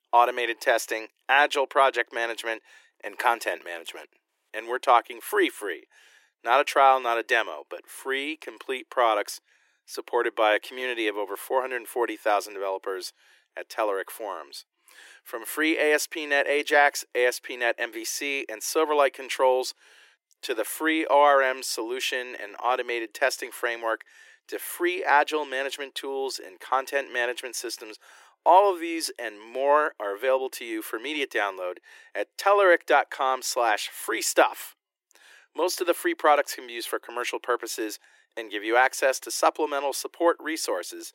automated testing, agile project management, and content management. And we're talking free, free, not a trial, not a demo, but free, complete products supported by a community of over 440,000 developers at Telerik Forums. From free ASP.NET Ajax, ASP.NET MVC, and Silverlight controls, to the free ORM solution and automated testing framework, to free agile management tools and content management systems, all of these and more are available to you for immediate download at telleric.com slash freestuff. Most of the free products can be used for commercial purposes and give you access to supplemental support resources.